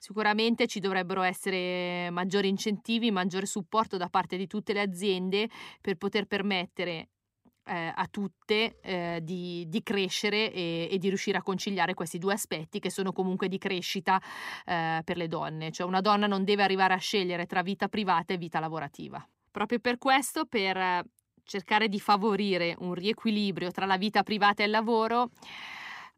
Sicuramente ci dovrebbero essere maggiori incentivi, maggiore supporto da parte di tutte le aziende per poter permettere eh, a tutte eh, di, di crescere e, e di riuscire a conciliare questi due aspetti che sono comunque di crescita eh, per le donne. Cioè una donna non deve arrivare a scegliere tra vita privata e vita lavorativa. Proprio per questo, per cercare di favorire un riequilibrio tra la vita privata e il lavoro,